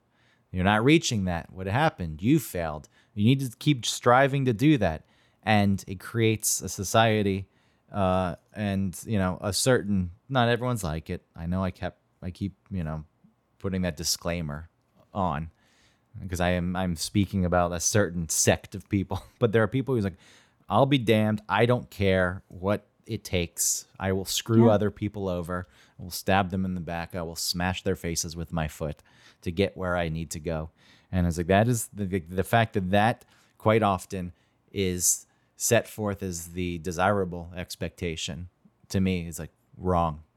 you're not reaching that what happened you failed you need to keep striving to do that and it creates a society uh, and you know a certain not everyone's like it I know I kept I keep you know putting that disclaimer on because I am I'm speaking about a certain sect of people but there are people who's like I'll be damned. I don't care what it takes. I will screw other people over. I will stab them in the back. I will smash their faces with my foot to get where I need to go. And it's like, that is the the, the fact that that quite often is set forth as the desirable expectation to me is like wrong.